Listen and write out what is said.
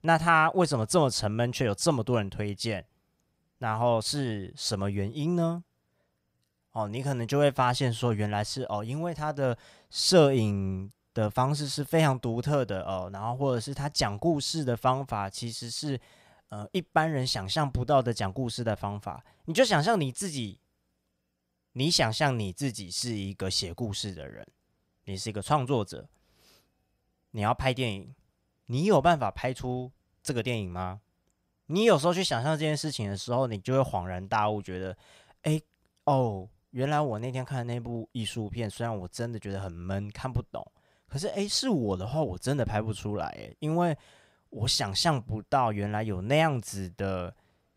那它为什么这么沉闷却有这么多人推荐？然后是什么原因呢？哦，你可能就会发现说，原来是哦，因为他的摄影。的方式是非常独特的哦，然后或者是他讲故事的方法其实是，呃，一般人想象不到的讲故事的方法。你就想象你自己，你想象你自己是一个写故事的人，你是一个创作者，你要拍电影，你有办法拍出这个电影吗？你有时候去想象这件事情的时候，你就会恍然大悟，觉得，哎、欸，哦，原来我那天看的那部艺术片，虽然我真的觉得很闷，看不懂。可是，哎，是我的话，我真的拍不出来，因为我想象不到原来有那样子的